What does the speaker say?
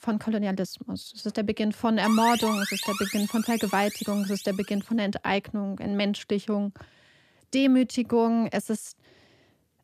von Kolonialismus. Es ist der Beginn von Ermordung, es ist der Beginn von Vergewaltigung, es ist der Beginn von Enteignung, Entmenschlichung, Demütigung. Es ist